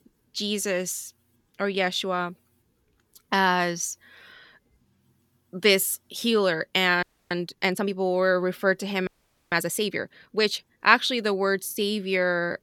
Jesus or yeshua as this healer and and some people were referred to him as a savior which actually the word savior